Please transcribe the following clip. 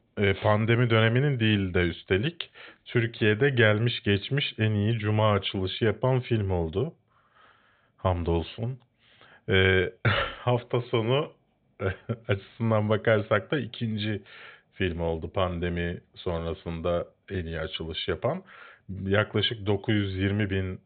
Pandemi döneminin değil de üstelik Türkiye'de gelmiş geçmiş en iyi Cuma açılışı yapan film oldu. Hamdolsun. E, hafta sonu açısından bakarsak da ikinci film oldu pandemi sonrasında en iyi açılış yapan. Yaklaşık 920 bin